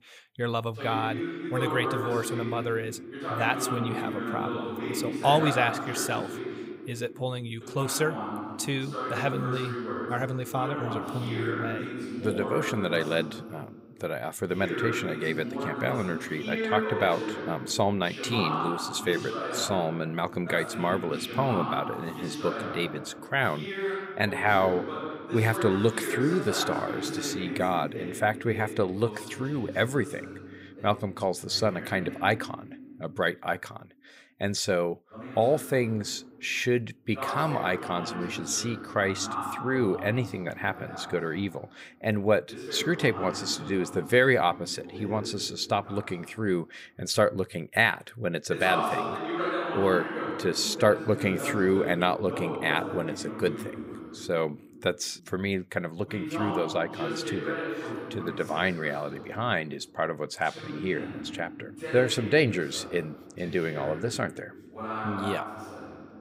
your love of God, or in a great divorce when a mother is. That's when you have a problem, and so always ask yourself: Is it pulling you closer to the heavenly, our heavenly Father, or is it pulling you away? The devotion that I led, um, that I for the meditation I gave at the Camp Allen retreat, I talked about um, Psalm 19, Lewis's favorite psalm, and Malcolm Guite's marvelous poem about it in his book David's Crown, and how we have to look through the stars to see God. In fact, we have to look through everything. Malcolm calls the sun a kind of icon. A bright icon. And so all things should become icons, and we should see Christ through anything that happens, good or evil. And what Screwtape wants us to do is the very opposite. He wants us to stop looking through and start looking at when it's a bad thing, or to start looking through and not looking at when it's a good thing. So that's for me kind of looking through those icons to the to the divine reality behind is part of what's happening here in this chapter there are some dangers in in doing all of this aren't there yeah